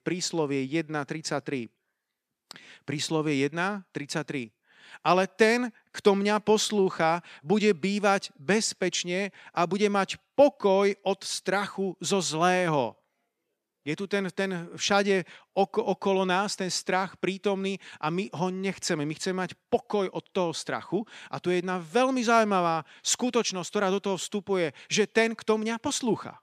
príslovie 1.33. Príslovie 1.33. Ale ten, kto mňa poslúcha, bude bývať bezpečne a bude mať pokoj od strachu zo zlého. Je tu ten, ten všade oko, okolo nás ten strach prítomný a my ho nechceme. My chceme mať pokoj od toho strachu. A tu je jedna veľmi zaujímavá skutočnosť, ktorá do toho vstupuje, že ten, kto mňa poslúcha.